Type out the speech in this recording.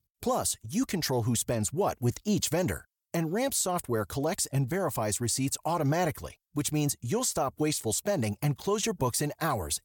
plus you control who spends what with each vendor and RAMP software collects and verifies receipts automatically, which means you'll stop wasteful spending and close your books in hours